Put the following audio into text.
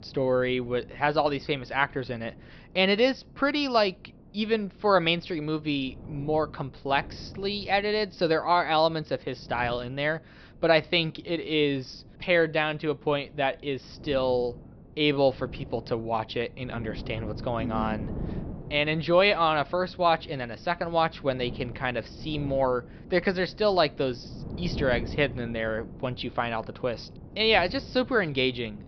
story with has all these famous actors in it and it is pretty like even for a mainstream movie more complexly edited so there are elements of his style in there but I think it is pared down to a point that is still able for people to watch it and understand what's going mm-hmm. on and enjoy it on a first watch and then a second watch when they can kind of see more. Because there's still like those Easter eggs hidden in there once you find out the twist. And yeah, it's just super engaging.